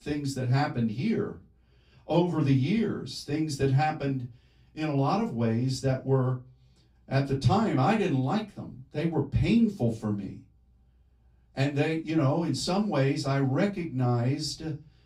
things that happened here over the years, things that happened in a lot of ways that were, at the time, I didn't like them. They were painful for me. And they, you know, in some ways I recognized